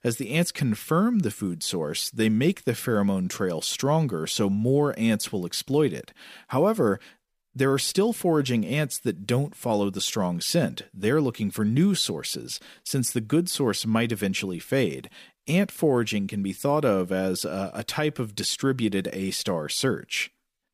As the ants confirm the food source, they make the pheromone trail stronger so more ants will exploit it. However, there are still foraging ants that don't follow the strong scent. They're looking for new sources, since the good source might eventually fade. Ant foraging can be thought of as a, a type of distributed A star search.